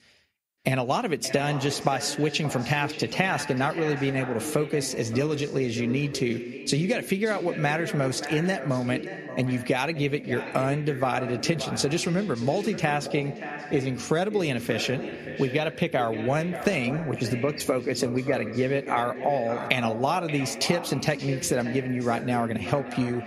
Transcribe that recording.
And a lot of it's done just by switching from task to task and not really being able to focus as diligently as you need to. So you got to figure out what matters most in that moment. And you've got to give it your undivided attention. So just remember, multitasking is incredibly inefficient. We've got to pick our one thing, which is the book's focus, and we've got to give it our all. And a lot of these tips and techniques that I'm giving you right now are going to help you